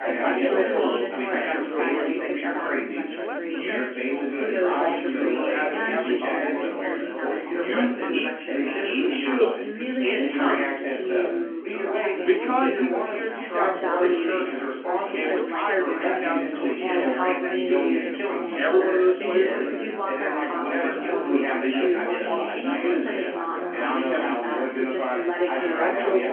particularly even more emphasized because Saturn's retrograde, Pluto's retrograde, and Jupiter is meeting up also to go retrograde. It's really a time to check in with our values, our sacred life force, and how it's being used on this earth. To walk our talk, to embody our truth, and anything that is not in alignment with that, to just let it go